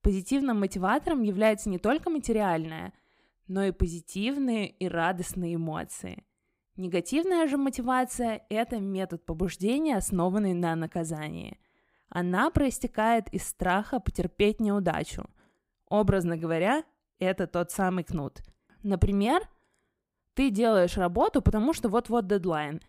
Позитивным мотиватором является не только материальная, но и позитивные и радостные эмоции. Негативная же мотивация – это метод побуждения, основанный на наказании. Она проистекает из страха потерпеть неудачу. Образно говоря, это тот самый кнут. Например, ты делаешь работу, потому что вот-вот дедлайн.